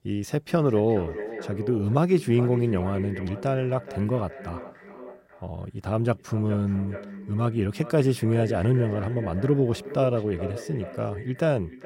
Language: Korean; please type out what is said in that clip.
이세 편으로 자기도 음악이 주인공인 영화는 좀 일단락된 것 같다. 어, 이 다음 작품은 음악이 이렇게까지 중요하지 않은 영화를 한번 만들어보고 싶다라고 얘기를 했으니까 일단